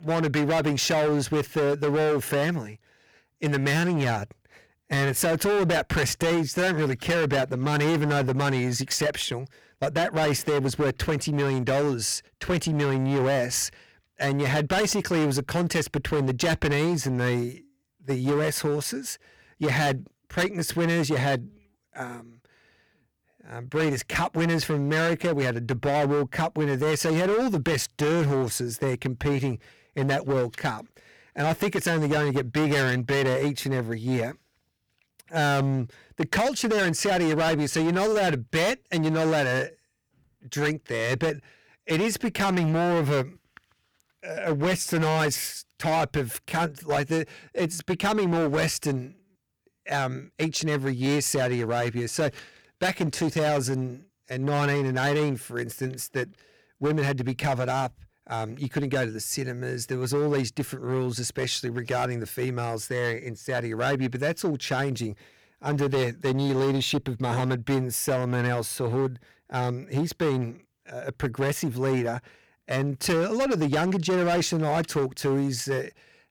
want to be rubbing shoulders with the, the royal family in the mounting yard. And so it's all about prestige. They don't really care about the money, even though the money is exceptional. Like that race there was worth twenty million dollars, twenty million US, and you had basically it was a contest between the Japanese and the the US horses. You had Preakness winners, you had um, uh, Breeders' Cup winners from America. We had a Dubai World Cup winner there, so you had all the best dirt horses there competing in that World Cup, and I think it's only going to get bigger and better each and every year um the culture there in Saudi Arabia so you're not allowed to bet and you're not allowed to drink there but it is becoming more of a a westernized type of like the, it's becoming more western um each and every year Saudi Arabia so back in 2019 and 18 for instance that women had to be covered up um, you couldn't go to the cinemas. There was all these different rules, especially regarding the females there in Saudi Arabia. But that's all changing under their their new leadership of Mohammed bin Salman Al Saud. Um, he's been a progressive leader, and to a lot of the younger generation I talk to, is he's, uh,